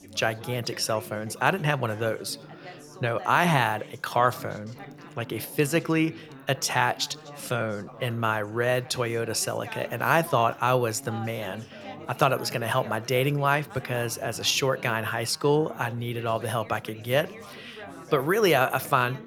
Gigantic cell phones. I didn't have one of those. No, I had a car phone, like a physically attached phone in my red Toyota Celica. And I thought I was the man. I thought it was going to help my dating life because as a short guy in high school, I needed all the help I could get. But really, I, I find,